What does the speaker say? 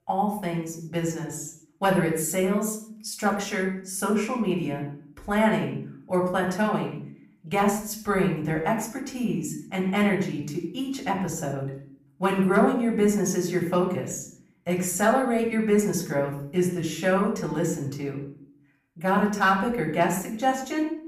all things business, whether it's sales, structure, social media, planning, or plateauing, guests bring their expertise and energy to each episode. When growing your business is your focus, accelerate your business growth is the show to listen to. Got a topic or guest suggestion?